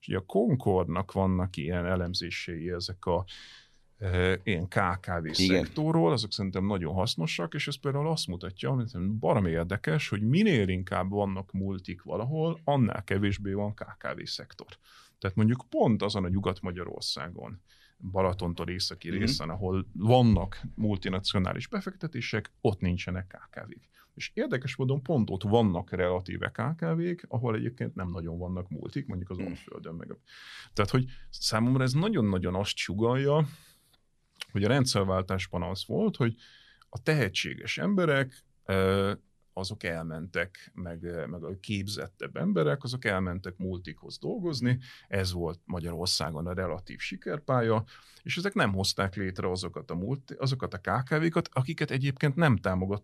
a Concordnak vannak ilyen elemzései ezek a én e, KKV-szektorról, azok szerintem nagyon hasznosak, és ez például azt mutatja, amit szerintem érdekes, hogy minél inkább vannak multik valahol, annál kevésbé van KKV-szektor. Tehát mondjuk pont azon a nyugat-magyarországon, Balatontor északi mm-hmm. részen, ahol vannak multinacionális befektetések, ott nincsenek KKV-k. És érdekes módon pont ott vannak relatíve kkv ahol egyébként nem nagyon vannak múltik, mondjuk az hmm. földön Meg. Tehát, hogy számomra ez nagyon-nagyon azt sugalja, hogy a rendszerváltásban az volt, hogy a tehetséges emberek azok elmentek, meg, meg, a képzettebb emberek, azok elmentek multikhoz dolgozni, ez volt Magyarországon a relatív sikerpálya, és ezek nem hozták létre azokat a, multi, azokat a kkv akiket egyébként nem